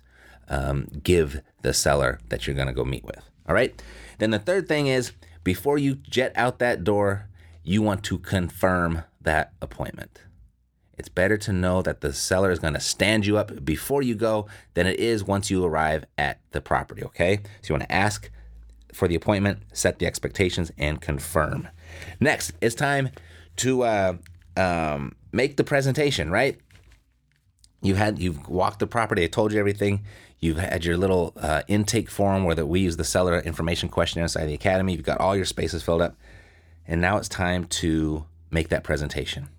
um, give the seller that you're gonna go meet with. All right. Then the third thing is before you jet out that door, you want to confirm that appointment. It's better to know that the seller is going to stand you up before you go than it is once you arrive at the property. Okay, so you want to ask for the appointment, set the expectations, and confirm. Next, it's time to uh, um, make the presentation. Right, you had you've walked the property. I told you everything. You've had your little uh, intake form where the, we use the seller information questionnaire inside the academy. You've got all your spaces filled up, and now it's time to. Make that presentation.